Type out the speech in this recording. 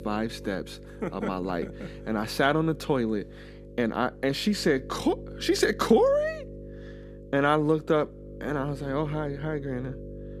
five steps of my life. And I sat on the toilet. And I, and she said, she said, Corey. And I looked up and I was like, oh, hi, hi, grandma.